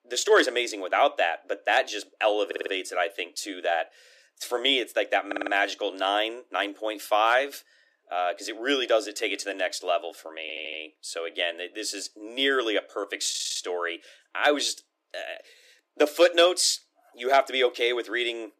the story is amazing without that, but that just elevates it, I think, to that. For me, it's like that magical nine, 9.5, because uh, it really does it take it to the next level for me. So again, it, this is nearly a perfect story. I was just, uh, the footnotes, you have to be okay with reading